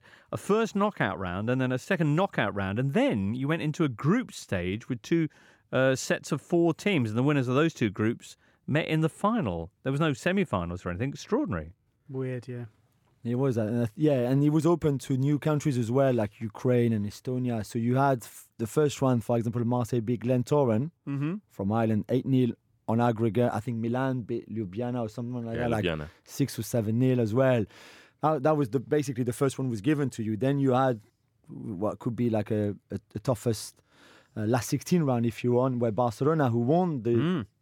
a first knockout round and then a second knockout round. And then you went into a group stage with two uh, sets of four teams. And the winners of those two groups met in the final. There was no semi finals or anything. Extraordinary. Weird, yeah. It was uh, yeah, and it was open to new countries as well, like Ukraine and Estonia. So you had f- the first one, for example, Marseille beat Glen mm-hmm. from Ireland eight nil on aggregate. I think Milan beat Ljubljana or something like yeah, that, like Ljubljana. six or seven nil as well. Uh, that was the basically the first one was given to you. Then you had what could be like a, a, a toughest uh, last sixteen round, if you want, where Barcelona, who won the mm.